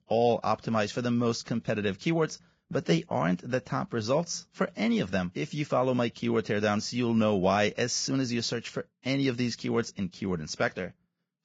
all optimize for the most competitive keywords, but they aren't the top results for any of them. If you follow my keyword teardowns, you'll know why as soon as you search for any of these keywords in Keyword Inspector.